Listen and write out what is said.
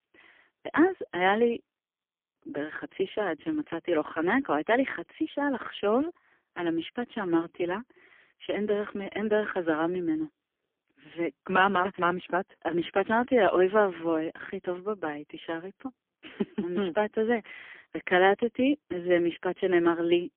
ואז היה לי בערך חצי שעה עד שמצאתי לו חנק, או הייתה לי חצי שעה לחשוב על המשפט שאמרתי לה, שאין דרך, דרך חזרה ממנו. מה אמרת? מה, מה המשפט? המשפט שאמרתי לה, אוי ואבוי, הכי טוב בבית, תשארי פה. המשפט הזה. וקלטתי איזה משפט שנאמר לי,